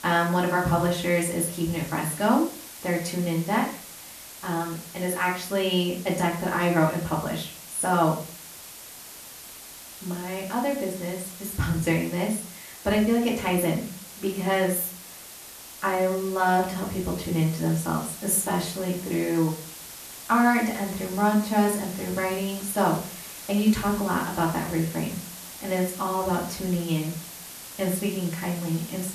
Um, one of our publishers is Keeping It Fresco, their Tune In deck. Um, and it's actually a deck that I wrote and published. So my other business is sponsoring this, but I feel like it ties in because. I love to help people tune into themselves, especially through art and through mantras and through writing. So, and you talk a lot about that reframe. And it's all about tuning in and speaking kindly and